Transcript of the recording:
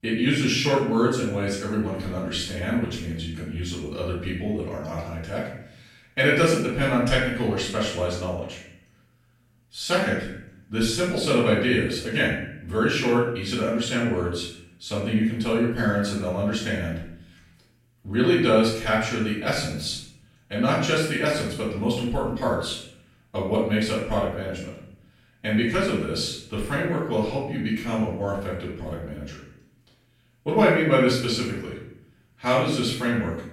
It uses short words in ways everyone can understand, which means you can use it with other people that are not high tech. And it doesn't depend on technical or specialized knowledge. Second, this simple set of ideas, again, very short, easy to understand words, something you can tell your parents and they'll understand, really does capture the essence, and not just the essence, but the most important parts of what makes up product management. And because of this, the framework will help you become a more effective product manager. What do I mean by this specifically? How does this framework,